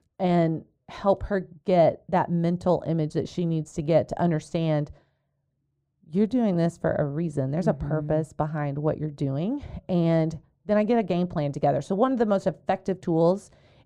and help her get that mental image that she needs to get to understand you're doing this for a reason. There's mm-hmm. a purpose behind what you're doing and then I get a game plan together. So one of the most effective tools